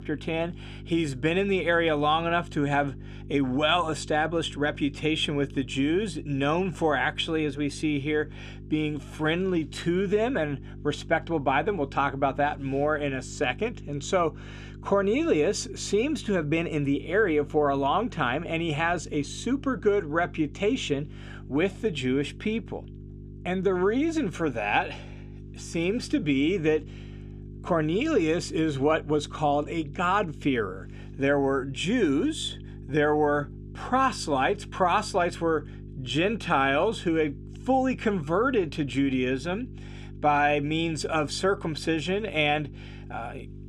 10. He's been in the area long enough to have a well established reputation with the Jews, known for actually, as we see here, being friendly to them and respectable by them. We'll talk about that more in a second. And so Cornelius seems to have been in the area for a long time and he has a super good reputation with the Jewish people. And the reason for that seems to be that Cornelius is what was called a God-fearer. There were Jews, there were proselytes. Proselytes were Gentiles who had fully converted to judaism by means of circumcision and uh,